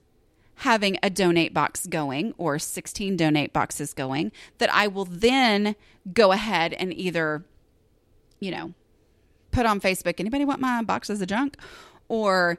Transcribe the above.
Having a donate box going, or sixteen donate boxes going, that I will then go ahead and either, you know, put on Facebook, anybody want my boxes of junk, or